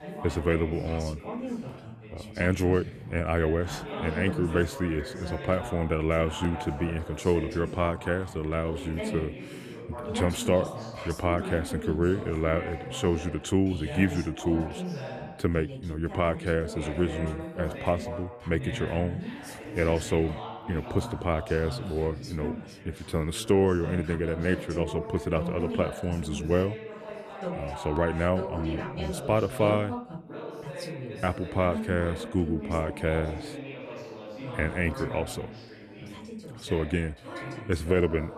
It's available on uh, Android and iOS. And Anchor basically is it's a platform that allows you to be in control of your podcast. It allows you to jumpstart your podcasting career. It allow, it shows you the tools. It gives you the tools to make you know your podcast as original as possible. Make it your own. It also you know puts the podcast or you know. If you're telling a story or anything of that nature, it also puts it out to other platforms as well. Uh, so right now, I'm on Spotify, Apple Podcasts, Google Podcasts, and Anchor also. So again, it's available in,